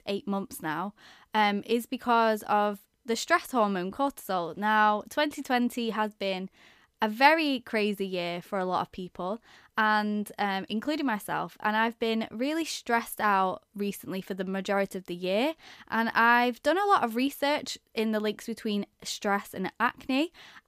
eight months now, um, is because of the stress hormone cortisol. Now, twenty twenty has been a very crazy year for a lot of people and um, including myself and i've been really stressed out recently for the majority of the year and i've done a lot of research in the links between stress and acne